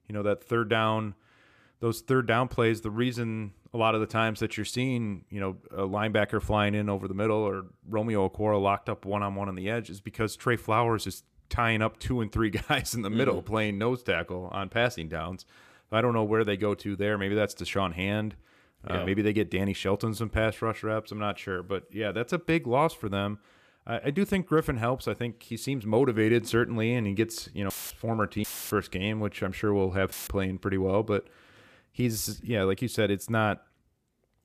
you know that third down those third down plays the reason a lot of the times that you're seeing you know a linebacker flying in over the middle or Romeo Acuña locked up one on one on the edge is because Trey Flowers is tying up two and three guys in the middle mm-hmm. playing nose tackle on passing downs i don't know where they go to there maybe that's to Sean Hand yeah. uh, maybe they get Danny Shelton some pass rush reps i'm not sure but yeah that's a big loss for them I, I do think Griffin helps i think he seems motivated certainly and he gets you know former team first game which i'm sure will have playing pretty well but He's, yeah, like you said, it's not,